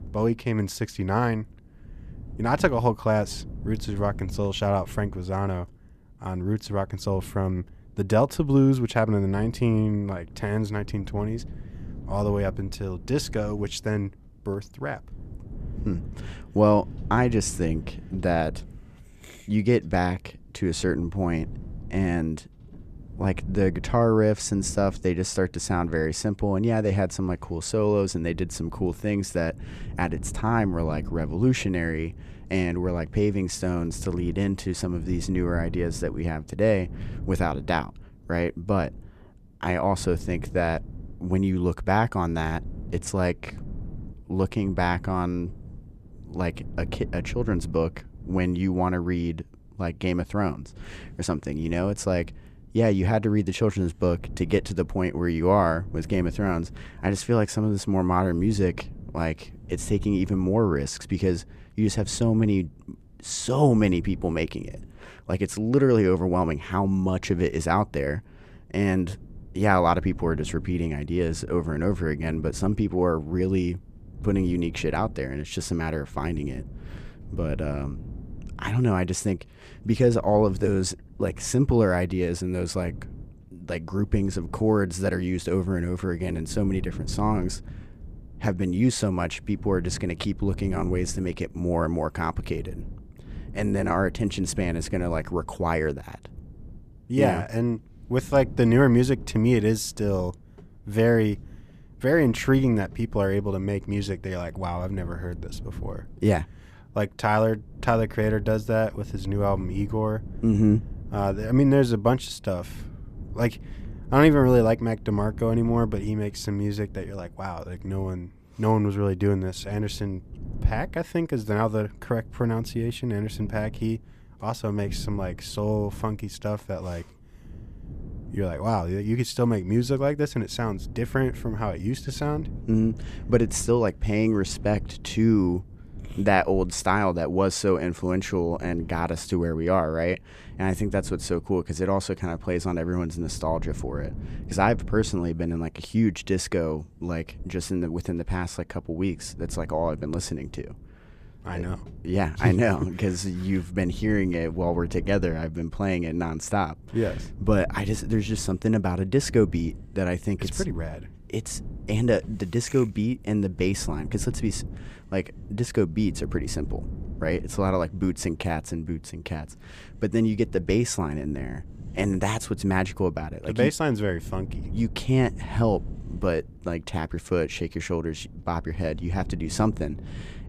Bowie came in sixty nine. You know, I took a whole class, Roots of Rock and Soul, shout out Frank Vizzano on Roots of Rock and Soul from the Delta Blues, which happened in the nineteen like tens, nineteen twenties. All the way up until disco, which then birthed rap. Hmm. Well, I just think that you get back to a certain point and like the guitar riffs and stuff, they just start to sound very simple. And yeah, they had some like cool solos and they did some cool things that at its time were like revolutionary and were like paving stones to lead into some of these newer ideas that we have today without a doubt. Right. But I also think that when you look back on that it's like looking back on like a ki- a children's book when you want to read like game of thrones or something you know it's like yeah you had to read the children's book to get to the point where you are with game of thrones i just feel like some of this more modern music like it's taking even more risks because you just have so many so many people making it like it's literally overwhelming how much of it is out there and yeah, a lot of people are just repeating ideas over and over again, but some people are really putting unique shit out there, and it's just a matter of finding it. But um, I don't know. I just think because all of those like simpler ideas and those like like groupings of chords that are used over and over again in so many different songs have been used so much, people are just going to keep looking on ways to make it more and more complicated, and then our attention span is going to like require that. Yeah, yeah. and. With like the newer music, to me, it is still very, very intriguing that people are able to make music. They're like, "Wow, I've never heard this before." Yeah, like Tyler, Tyler Creator does that with his new album, Igor. Mm-hmm. Uh th- I mean, there's a bunch of stuff. Like, I don't even really like Mac DeMarco anymore, but he makes some music that you're like, "Wow, like no one, no one was really doing this." Anderson Pack, I think, is now the correct pronunciation. Anderson Pack. He also makes some like soul funky stuff that like. You're like wow, you can still make music like this, and it sounds different from how it used to sound. Mm-hmm. But it's still like paying respect to that old style that was so influential and got us to where we are, right? And I think that's what's so cool because it also kind of plays on everyone's nostalgia for it. Because I've personally been in like a huge disco, like just in the within the past like couple weeks. That's like all I've been listening to. I know. It, yeah, I know. Because you've been hearing it while we're together. I've been playing it nonstop. Yes. But I just there's just something about a disco beat that I think is. It's pretty rad. It's. And a, the disco beat and the bass line. Because let's be. Like, disco beats are pretty simple, right? It's a lot of like boots and cats and boots and cats. But then you get the bass line in there. And that's what's magical about it. The like bass you, line's very funky. You can't help but like tap your foot, shake your shoulders, bop your head. You have to do something.